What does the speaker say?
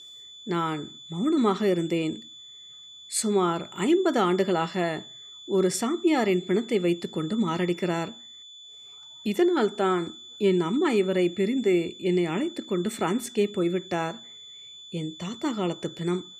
நான் மௌனமாக இருந்தேன் சுமார் ஐம்பது ஆண்டுகளாக ஒரு சாமியாரின் பிணத்தை வைத்துக்கொண்டு மாரடிக்கிறார் இதனால்தான் என் அம்மா இவரை பிரிந்து என்னை அழைத்துக்கொண்டு பிரான்ஸ்க்கே போய்விட்டார் என் தாத்தா காலத்து பிணம்